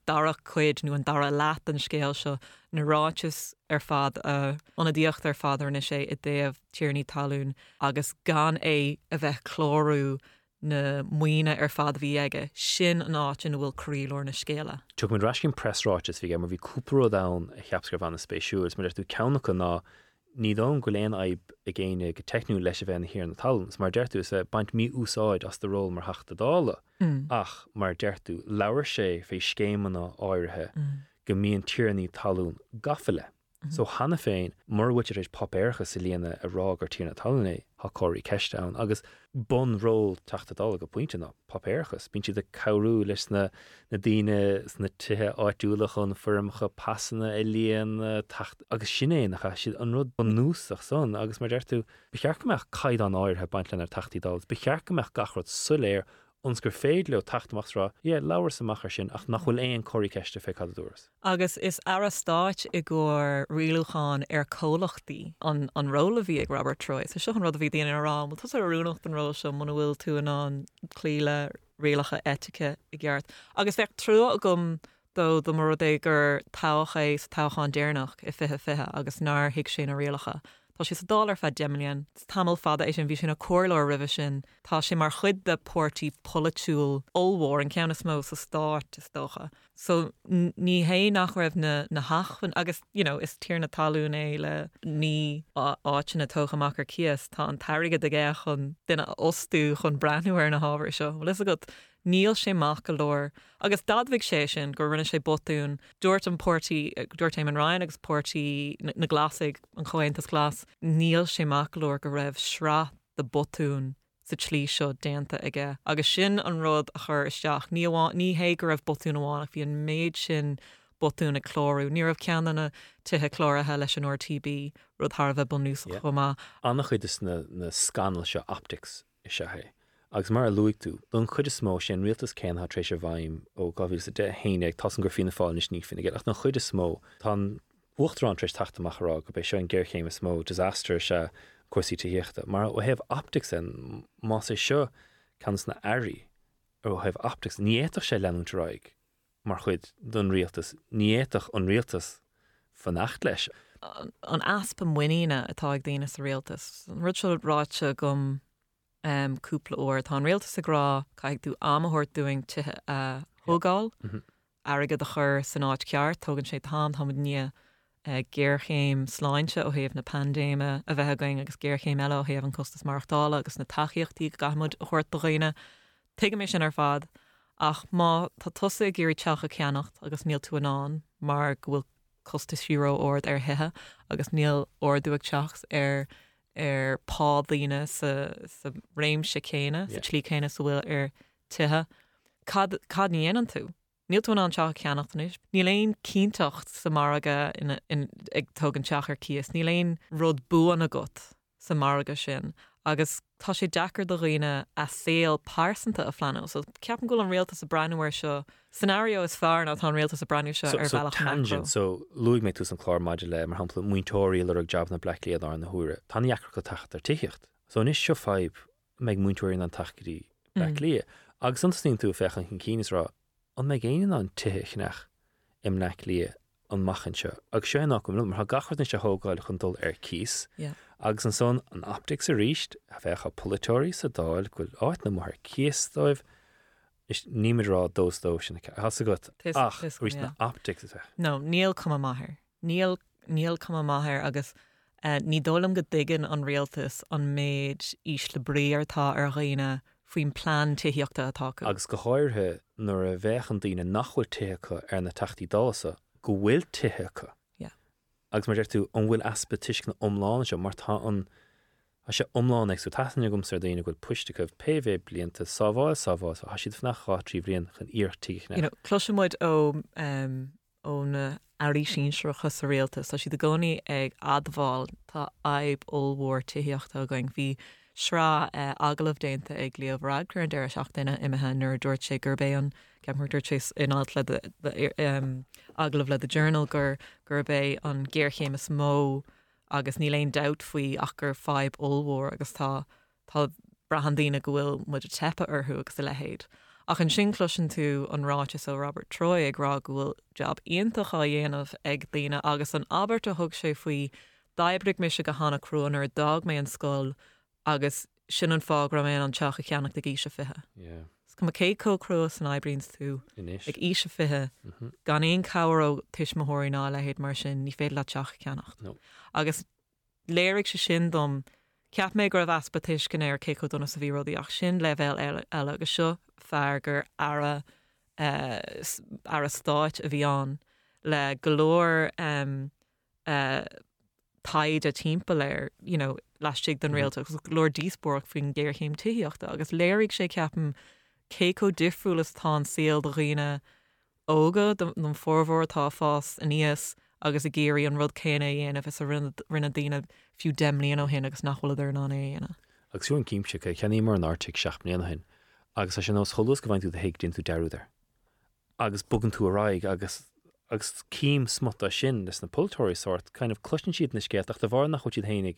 darak kuda nu darak latan shail sho nu rochis er fa a na di ocha da shay a of tiri talun agus gan a e ver kloru na muina er fad viega shin an arch in will cre lorn a skela chuck madrashkin press rochas viega mavi cupro down a chapskavan the space shoes mader to count the na nidon gulen i again a techno leshaven here in the town smarter to say bunt me usaid as the role mar hachta dala mm. ach mar dertu laurshe fish mm. game na oirhe gemi and tirani talun gafala So Hanna féin marhuiite éis papérchas i líana a rágur túnatánaí há choirí Ke, agus bonró tetadála go pointintena, papéchas, bín si de ceú leisna na d duine na tuthe áúla chun fuchapáanna é líon agus siné siad an rud banúsach son, agus mar déirtú, bechearce me ach caiid an áirthe b bainttleannar tachtídalil, Bechear go me garrot sul léir, The fact that he machra have said, you can do that, but there will be Robert Troy So was based on equality. That's what You can a do the She's a dollar-fad gemlian. It's Tamil fad that Asian vision, a corridor revision. That she the party political all war in Kano's most star testocha. So nihei nach rev na na hach when you know is tieren talune ni arch na toga makar kias. Tha and Terry Gadega chun din a ostu chun brand new wearing a Well, it's a good. Neil Shemakalor, agus dad vikshen botun. Dorton Porti Jordan and Ryan Porti Porty n- neglasig n- uncoi antas Neil Shemakalor gor shra the botun se chli shud danta igae. Agus shin har shach. Neil ni, ni hag gor botun awan fi an botun a chloru. Neil kianana, te chlora halishen or TB rod har vebul nusul na optics ishay. Agus mar a luig tu, lun chud a smo sien rieltas cairn ha treisar vaim o gafilis a dea hain eag tasan gyrfi na fall nish ni finnig eag. Ach nun chud a smo, tan uacht rwan treis tahta mach a rog, bai sioan gair chaim a smo, disaster sa gwrsi ta hiachta. Mar o hef optics en, maas e sio, canas na aari, o hef optics, ni eetach se lenun tu raig, mar chud, dun rieltas, ni un rieltas fan acht leis. An aspa mwini na a taag Um, couple or hours. real to really surprised. I do almost doing to uh, hogal. Mm-hmm. Arigadachar, senach kiar. Thogen shait ham hamud nia uh, gierchim slainche. Oheiv na pandema. Avah gaying agus gierchim elo. Oheiv an costas mark dala. Agus na tachir tig. Hamud hort raine. Tegame shener vad. ahma ma tatose giri chalke kianacht. Agus Neil tuanan. Mark will costas hero or their heha. Agus Neil or duig chax er. Er, Paul, the you know, the the range she canna, the yeah. chile so well er, to her, kad kad nionan thu. Neil to an an chàir a'chianadh an ish. Neil ain kin tocht samaraga in in a'ghaidh an chàir a'chias. Neil ain roid buan agus shìn. Agus Si a a so, this a the that to the fact i i the that the the i an machen scho yeah. an a gschein nach kommen mer ha gach nit scho hol go und all er kies ja ags en son an optics erreicht a fer politori so da go at no mer kies do ich nehme ra dos do in der hat so ach ich na optics ist no neil komma ma her neil neil komma ma her ags Uh, ni dolam gud digin on realtis on meid ish le breer ta ar reina fwi'n plan te hiogta a taku. he, nore vechan dina nachwyr teaka ar na tachti Will will yeah. to unwill martha on. to push I should not You know, Goni Shra eh, Agal of Dainta, Egli of Radker and Erish Akdina, Imahan or Dorche Gerbeon, Kemmer Dorche in Alt led the, the, the um, Agal of the Journal Gerbe on Gerhemus Mo, Agas Nilain Doubt Fui, Acher Fibe Old War, Agasta, Paul guil, Gwil, Mudtepe or Huxilla Heid. Achin Shinklushin to Unrachiso Robert Troy, Agra Job, Inta Hoyen of Eg ag Dina, Agas and Alberto Huxhe Fui, Dibrick Mishagahana Dogman Skull. August, Shin and Fogram in an on Chacha Kianak the Gisha Fiha. yeah. a Keiko, Cross, and Ibrahims too. Inish. Like Isha Fiha, mm-hmm. Gane and Kauro, Tishmahori, Nala Hidmarshin, Nifedla Chacha Kianak. No. August, Lerik Shishindum, Katmegravaspa Tishkin, or Keiko Dunasaviro, the Oshin, Level Elogasha, al- al- al- Farger, Ara, uh, Ara Stot, Vian, Le Galor, um, uh, Taida Temple, you know. Last week than realtor Lord Dizborg him to Larry to the and the geary and a ane, rin, rin a few there you and to the to of